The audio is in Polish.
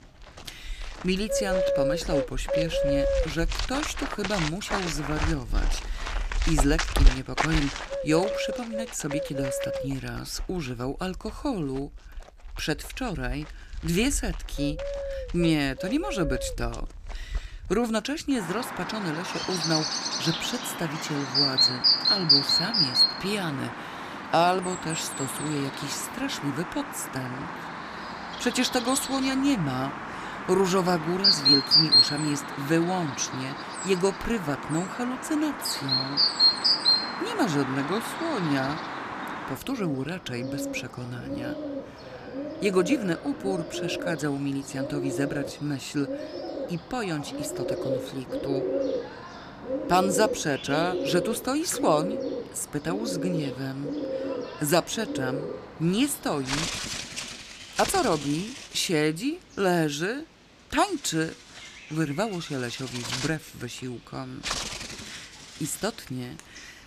Milicjant pomyślał pośpiesznie, że ktoś tu chyba musiał zwariować i z lekkim niepokojem ją przypominać sobie, kiedy ostatni raz używał alkoholu, przedwczoraj dwie setki. Nie, to nie może być to. Równocześnie z zrozpaczony Lesio uznał, że przedstawiciel władzy albo sam jest pijany, albo też stosuje jakiś straszliwy podstęp. Przecież tego słonia nie ma. Różowa Góra z wielkimi uszami jest wyłącznie jego prywatną halucynacją. Nie ma żadnego słonia, powtórzył raczej bez przekonania. Jego dziwny upór przeszkadzał milicjantowi zebrać myśl i pojąć istotę konfliktu. Pan zaprzecza, że tu stoi słoń? Spytał z gniewem. Zaprzeczam, nie stoi. A co robi? Siedzi, leży, tańczy! Wyrwało się Lesiowi wbrew wysiłkom. Istotnie